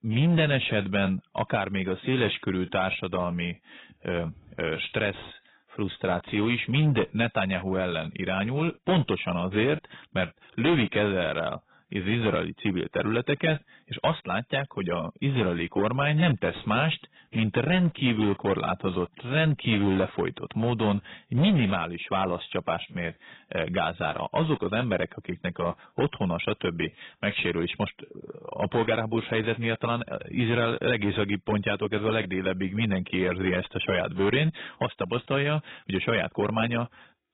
minden esetben, akár még a széleskörű társadalmi stressz, frusztráció is, mind Netanyahu ellen irányul, pontosan azért, mert lövik ezerrel az izraeli civil területeket, és azt látják, hogy az izraeli kormány nem tesz mást, mint rendkívül korlátozott, rendkívül lefolytott módon egy minimális válaszcsapást csapást mér Gázára. Azok az emberek, akiknek a otthona, stb. megsérül, és most a polgárháborús helyzet miatt talán Izrael regészagi pontjától kezdve a legdélebbig mindenki érzi ezt a saját bőrén, azt tapasztalja, hogy a saját kormánya,